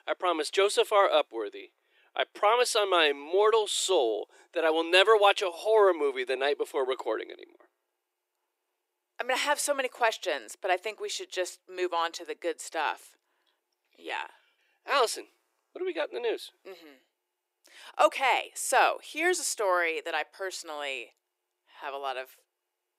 I promise Joseph R. Upworthy. I promise on my mortal soul that I will never watch a horror movie the night before recording anymore. I mean, I have so many questions, but I think we should just move on to the good stuff. Yeah, Allison, what do we got in the news? Mm-hmm. Okay, so here's a story that I personally have a lot of